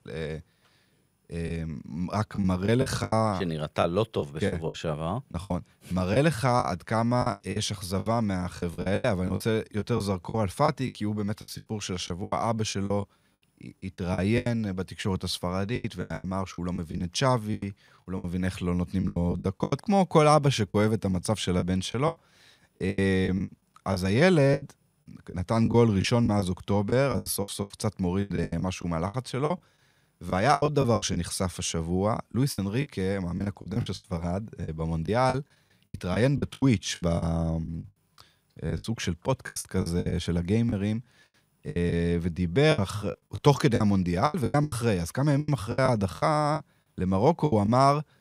ל, ל, ל, ל, רק מראה לך... שנראתה לא טוב בשבוע okay. שעבר. נכון. מראה לך עד כמה יש אכזבה מהחבר'ה האלה, אבל אני רוצה יותר זרקור על פאטי, כי הוא באמת הסיפור של השבוע. אבא שלו התראיין בתקשורת הספרדית ואמר שהוא לא מבין את שווי, הוא לא מבין איך לא נותנים לו דקות, כמו כל אבא שכואב את המצב של הבן שלו. אז הילד... נתן גול ראשון מאז אוקטובר, אז סוף סוף קצת מוריד אה, משהו מהלחץ שלו. והיה עוד דבר שנחשף השבוע, לואיס הנריקה, המאמן הקודם של ספרד, אה, במונדיאל, התראיין בטוויץ', בסוג של פודקאסט כזה של הגיימרים, אה, ודיבר אח... תוך כדי המונדיאל וגם אחרי. אז כמה ימים אחרי ההדחה למרוקו הוא אמר,